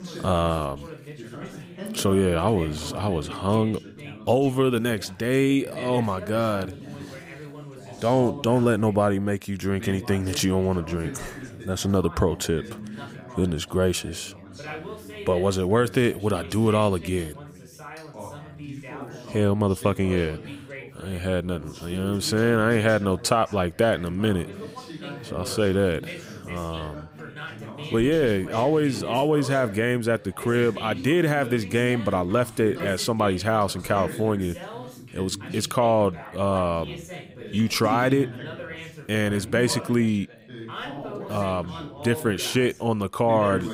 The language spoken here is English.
um so yeah I was I was hung over the next day oh my god don't don't let nobody make you drink anything that you don't want to drink that's another pro tip goodness gracious but was it worth it would I do it all again hell motherfucking yeah I ain't had nothing you know what I'm saying I ain't had no top like that in a minute so I'll say that um but yeah always always have games at the crib i did have this game but i left it at somebody's house in california it was it's called um you tried it and it's basically um different shit on the card